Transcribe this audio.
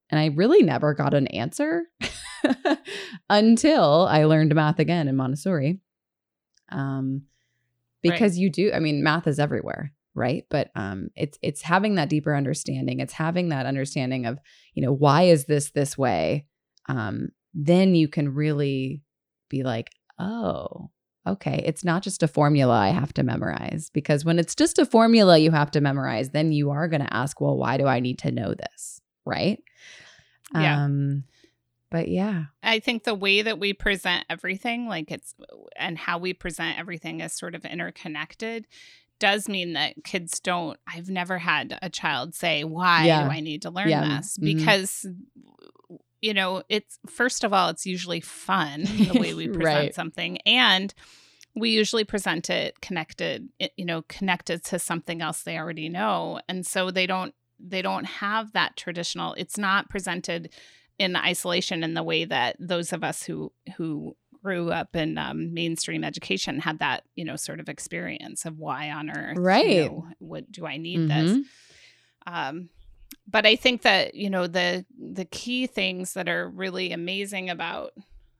And I really never got an answer until I learned math again in Montessori. Um, because right. you do, I mean, math is everywhere, right? But um, it's it's having that deeper understanding. It's having that understanding of you know why is this this way. Um, then you can really be like oh okay it's not just a formula i have to memorize because when it's just a formula you have to memorize then you are going to ask well why do i need to know this right yeah. um but yeah i think the way that we present everything like it's and how we present everything as sort of interconnected does mean that kids don't i've never had a child say why yeah. do i need to learn yeah. this mm-hmm. because you know, it's first of all, it's usually fun the way we present right. something, and we usually present it connected, you know, connected to something else they already know, and so they don't, they don't have that traditional. It's not presented in isolation in the way that those of us who who grew up in um, mainstream education had that, you know, sort of experience of why on earth, right? You know, what do I need mm-hmm. this? Um but i think that you know the the key things that are really amazing about